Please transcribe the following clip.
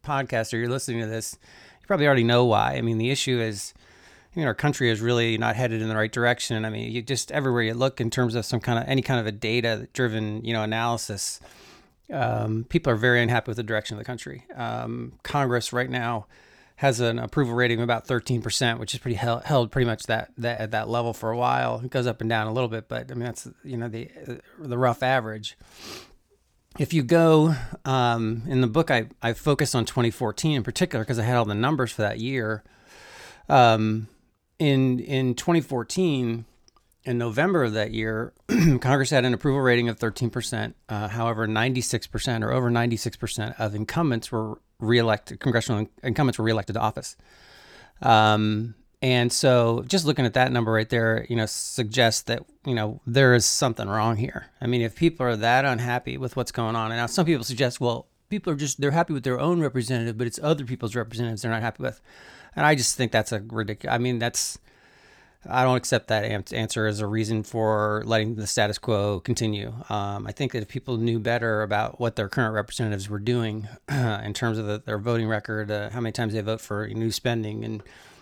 podcast or you're listening to this, you probably already know why. I mean, the issue is, I you mean, know, our country is really not headed in the right direction. And I mean, you just everywhere you look, in terms of some kind of any kind of a data-driven, you know, analysis, um, people are very unhappy with the direction of the country. Um, Congress right now. Has an approval rating of about thirteen percent, which is pretty hel- held pretty much that at that, that level for a while. It goes up and down a little bit, but I mean that's you know the the rough average. If you go um, in the book, I, I focused on twenty fourteen in particular because I had all the numbers for that year. Um, in in twenty fourteen, in November of that year, Congress had an approval rating of thirteen uh, percent. However, ninety six percent or over ninety six percent of incumbents were. Re elected congressional inc- incumbents were re elected to office. Um, and so just looking at that number right there, you know, suggests that, you know, there is something wrong here. I mean, if people are that unhappy with what's going on, and now some people suggest, well, people are just they're happy with their own representative, but it's other people's representatives they're not happy with. And I just think that's a ridiculous, I mean, that's. I don't accept that answer as a reason for letting the status quo continue. Um, I think that if people knew better about what their current representatives were doing uh, in terms of the, their voting record, uh, how many times they vote for new spending and